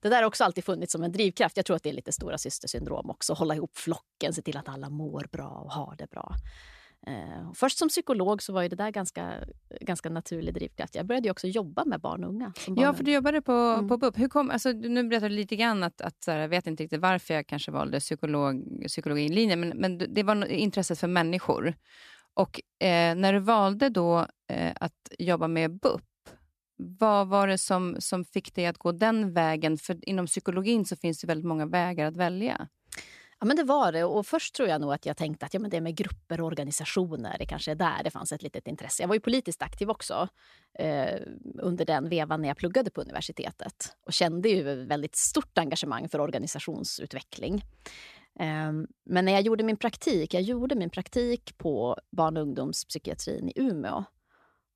Det där har också alltid funnits som en drivkraft. Jag tror att det är lite stora systersyndrom också, hålla ihop flocken, se till att alla mår bra och har det bra. Uh, och först som psykolog så var ju det där ganska ganska naturlig drivkraft. Jag började ju också jobba med barn och unga. Barn ja, för du unga. jobbade på, mm. på BUP. Hur kom, alltså, nu berättar du lite grann att, att så här, jag vet inte riktigt varför jag kanske valde psykolog, psykologinlinjen men, men det var något, intresset för människor. Och eh, När du valde då, eh, att jobba med BUP, vad var det som, som fick dig att gå den vägen? För inom psykologin så finns det väldigt många vägar att välja. Ja, men det var det. Och Först tror jag nog att jag tänkte att ja, men det med grupper och organisationer det kanske är där det fanns ett litet intresse. Jag var ju politiskt aktiv också eh, under den vevan när jag pluggade på universitetet och kände ju ett väldigt stort engagemang för organisationsutveckling. Eh, men när jag gjorde min praktik, jag gjorde min praktik på barn och ungdomspsykiatrin i Umeå.